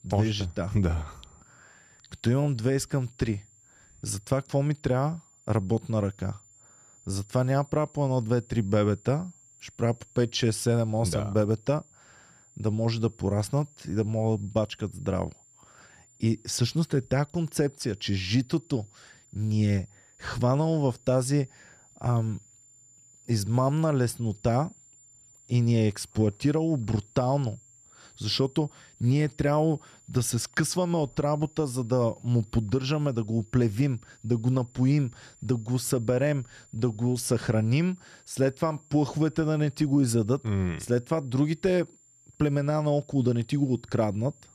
Две Още? жита. Да. Като имам две, искам три, затова какво ми трябва работна ръка. Затова няма прапо едно две-три бебета, ще прапо 5, 6, 7, 8 да. бебета да може да пораснат и да могат да бачкат здраво. И всъщност е тази концепция, че житото ни е хванало в тази ам, измамна леснота и ни е експлуатирало брутално. Защото ние е трябвало да се скъсваме от работа, за да му поддържаме, да го оплевим, да го напоим, да го съберем, да го съхраним. След това плъховете да не ти го изядат. След това другите племена наоколо, да не ти го откраднат.